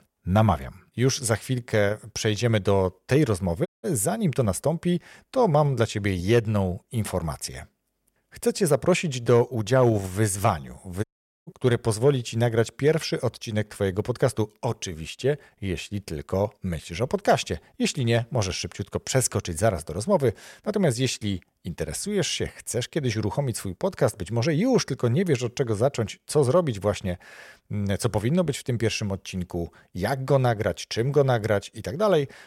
namawiam. Już za chwilkę przejdziemy do tej rozmowy, ale zanim to nastąpi, to mam dla ciebie jedną informację. Chcę Cię zaprosić do udziału w wyzwaniu. Wyzwaniu, które pozwoli Ci nagrać pierwszy odcinek Twojego podcastu. Oczywiście, jeśli tylko myślisz o podcaście. Jeśli nie, możesz szybciutko przeskoczyć zaraz do rozmowy. Natomiast jeśli. Interesujesz się, chcesz kiedyś uruchomić swój podcast, być może już, tylko nie wiesz, od czego zacząć, co zrobić, właśnie co powinno być w tym pierwszym odcinku, jak go nagrać, czym go nagrać, i tak dalej,